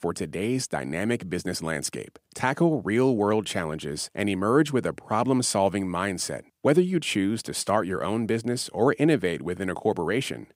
today's dynamic business landscape. Tackle real-world challenges and emerge with a problem-solving mindset. Whether you choose to start your own business or innovate within a corporation,